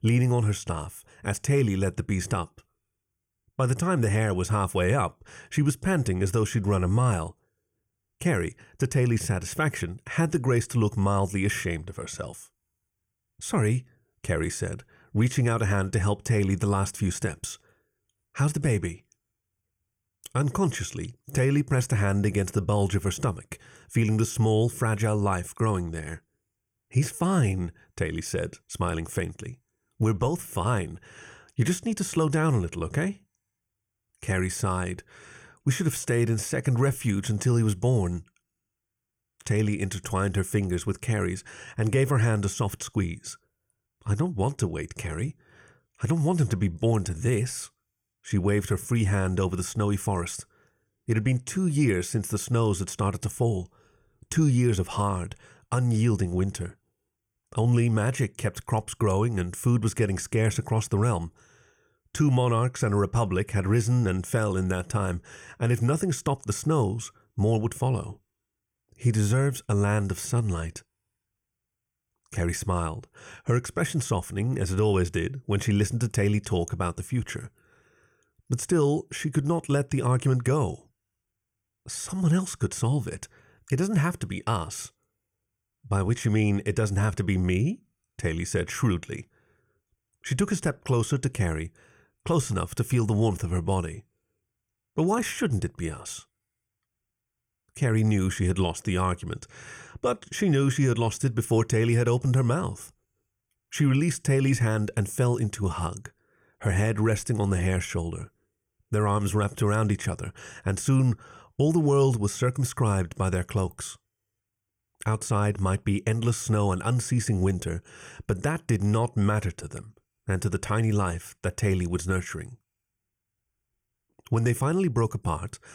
leaning on her staff, as Taylor led the beast up. By the time the hare was halfway up, she was panting as though she'd run a mile. Kerry, to Taylor's satisfaction, had the grace to look mildly ashamed of herself. Sorry, Kerry said, reaching out a hand to help Taylor the last few steps. How's the baby? Unconsciously, Taylor pressed a hand against the bulge of her stomach, feeling the small, fragile life growing there. He's fine, Taylor said, smiling faintly. We're both fine. You just need to slow down a little, okay? Carrie sighed. We should have stayed in second refuge until he was born. Taylor intertwined her fingers with Carrie's and gave her hand a soft squeeze. I don't want to wait, Carrie. I don't want him to be born to this. She waved her free hand over the snowy forest. It had been two years since the snows had started to fall. Two years of hard, unyielding winter only magic kept crops growing and food was getting scarce across the realm two monarchs and a republic had risen and fell in that time and if nothing stopped the snows more would follow. he deserves a land of sunlight carrie smiled her expression softening as it always did when she listened to taylor talk about the future but still she could not let the argument go someone else could solve it it doesn't have to be us. By which you mean it doesn't have to be me? Taylor said shrewdly. She took a step closer to Carrie, close enough to feel the warmth of her body. But why shouldn't it be us? Carrie knew she had lost the argument, but she knew she had lost it before Taylor had opened her mouth. She released Taylor's hand and fell into a hug, her head resting on the hair's shoulder. Their arms wrapped around each other, and soon all the world was circumscribed by their cloaks. Outside might be endless snow and unceasing winter, but that did not matter to them and to the tiny life that Taley was nurturing. When they finally broke apart,